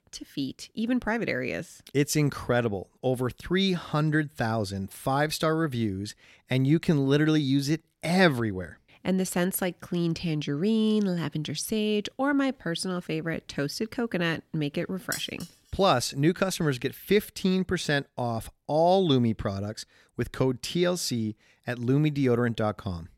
to feet, even private areas. It's incredible. Over 300,000 five-star reviews and you can literally use it everywhere. And the scents like clean tangerine, lavender sage, or my personal favorite toasted coconut make it refreshing. Plus, new customers get 15% off all Lumi products with code TLC at lumideodorant.com